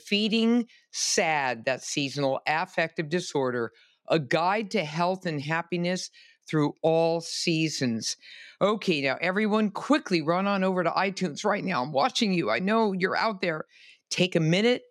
Sad, that seasonal affective disorder, a guide to health and happiness through all seasons. Okay, now everyone quickly run on over to iTunes right now. I'm watching you. I know you're out there. Take a minute